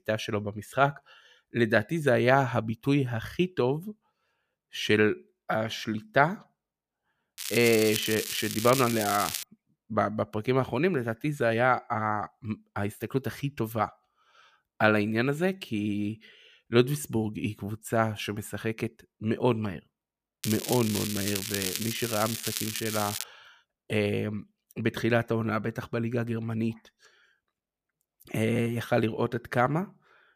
שלו במשחק, לדעתי זה היה הביטוי הכי טוב של השליטה ש, שדיברנו עליה בפרקים האחרונים לדעתי זה היה ההסתכלות הכי טובה על העניין הזה כי לוטוויסבורג היא קבוצה שמשחקת מאוד מהר מאוד מאוד מהר ומי שראה משחקים שלה בתחילת העונה בטח בליגה הגרמנית יכל לראות עד כמה